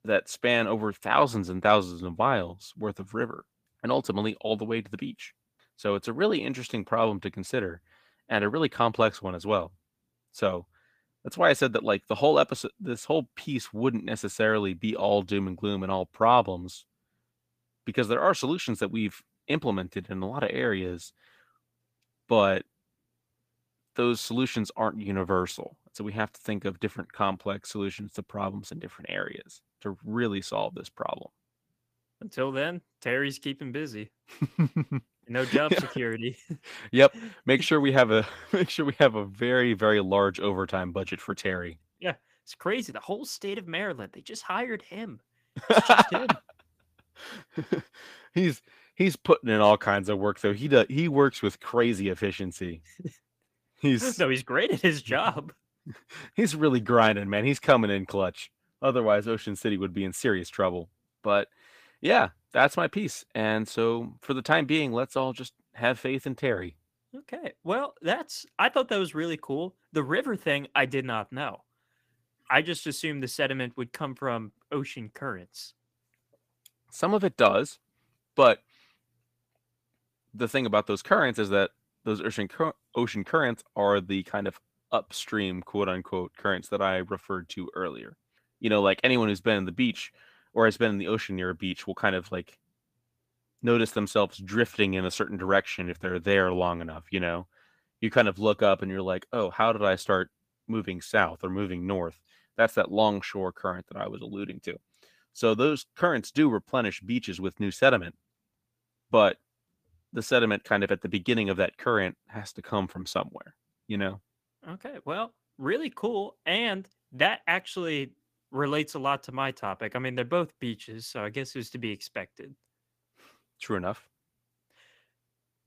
that span over thousands and thousands of miles worth of river. And ultimately, all the way to the beach. So, it's a really interesting problem to consider and a really complex one as well. So, that's why I said that like the whole episode, this whole piece wouldn't necessarily be all doom and gloom and all problems because there are solutions that we've implemented in a lot of areas, but those solutions aren't universal. So, we have to think of different complex solutions to problems in different areas to really solve this problem until then terry's keeping busy no job security yeah. yep make sure we have a make sure we have a very very large overtime budget for terry yeah it's crazy the whole state of maryland they just hired him, it's just him. he's he's putting in all kinds of work though he does he works with crazy efficiency he's no he's great at his job he's really grinding man he's coming in clutch otherwise ocean city would be in serious trouble but yeah, that's my piece. And so for the time being, let's all just have faith in Terry. Okay. Well, that's, I thought that was really cool. The river thing, I did not know. I just assumed the sediment would come from ocean currents. Some of it does. But the thing about those currents is that those ocean, cur- ocean currents are the kind of upstream, quote unquote, currents that I referred to earlier. You know, like anyone who's been on the beach. Or has been in the ocean near a beach will kind of like notice themselves drifting in a certain direction if they're there long enough, you know? You kind of look up and you're like, oh, how did I start moving south or moving north? That's that longshore current that I was alluding to. So those currents do replenish beaches with new sediment, but the sediment kind of at the beginning of that current has to come from somewhere, you know? Okay, well, really cool. And that actually. Relates a lot to my topic. I mean, they're both beaches, so I guess it was to be expected. True enough.